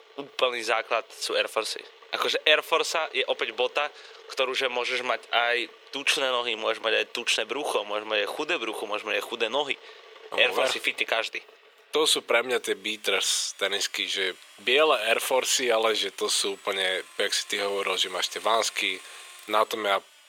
úplný základ sú Air Forcey. Akože Air Force je opäť bota, ktorúže môžeš mať aj tučné nohy, môžeš mať aj tučné brucho, môžeš mať aj chudé brucho, môžeš mať aj chudé nohy. No, Air Force si fity každý. To sú pre mňa tie beaters tenisky, že biele Air Force, ale že to sú úplne, pek si ty hovoril, že máš tie vansky, na tom ja